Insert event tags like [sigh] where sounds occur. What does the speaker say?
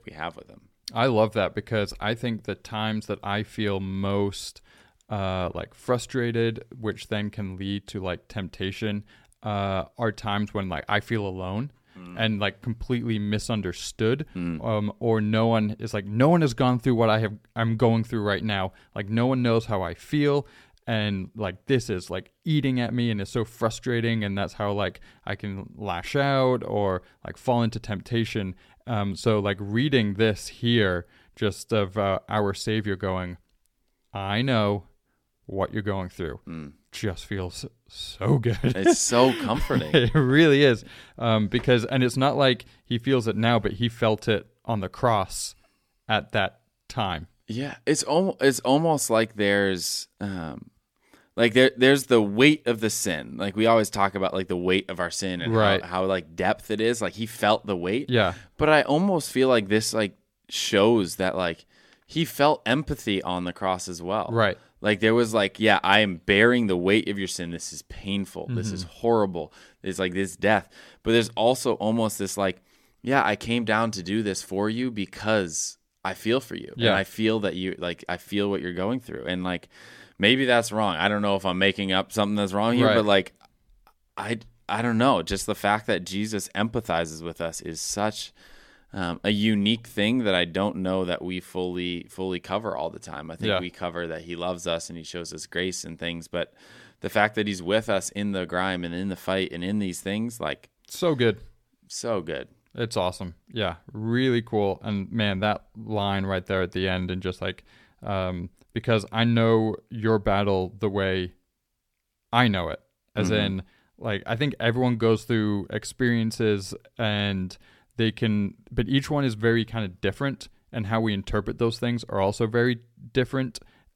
we have with him. I love that because I think the times that I feel most uh, like frustrated, which then can lead to like temptation, uh, are times when like I feel alone. Mm. and like completely misunderstood mm. um or no one is like no one has gone through what i have i'm going through right now like no one knows how i feel and like this is like eating at me and it's so frustrating and that's how like i can lash out or like fall into temptation um, so like reading this here just of uh, our savior going i know what you're going through mm just feels so good it's so comforting [laughs] it really is um because and it's not like he feels it now but he felt it on the cross at that time yeah it's almost it's almost like there's um like there there's the weight of the sin like we always talk about like the weight of our sin and right how, how like depth it is like he felt the weight yeah but I almost feel like this like shows that like he felt empathy on the cross as well right like there was like yeah i am bearing the weight of your sin this is painful mm-hmm. this is horrible it's like this death but there's also almost this like yeah i came down to do this for you because i feel for you yeah. and i feel that you like i feel what you're going through and like maybe that's wrong i don't know if i'm making up something that's wrong here right. but like i i don't know just the fact that jesus empathizes with us is such um, a unique thing that I don't know that we fully fully cover all the time. I think yeah. we cover that He loves us and He shows us grace and things, but the fact that He's with us in the grime and in the fight and in these things, like so good, so good. It's awesome. Yeah, really cool. And man, that line right there at the end and just like um, because I know your battle the way I know it, as mm-hmm. in like I think everyone goes through experiences and they can but each one is very kind of different and how we interpret those things are also very different